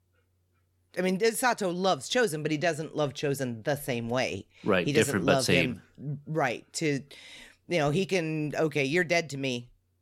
I mean, Sato loves Chosen, but he doesn't love Chosen the same way. Right, he doesn't different love but same. Right to, you know, he can. Okay, you're dead to me.